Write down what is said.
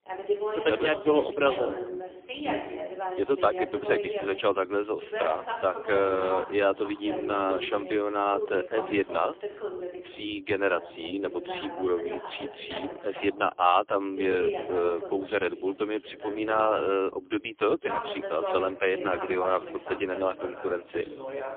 Co tak nějak to tak nějak to bylo myslíš? obrazem. Je to tak, dobře, když se začal takhle z ostra, tak já to vidím na šampionát F1, tří generací nebo tří úrovní, tří tří. F1A, tam je pouze Red Bull. To mi připomíná období ty například FLMP1, kdy ona v podstatě neměla konkurenci.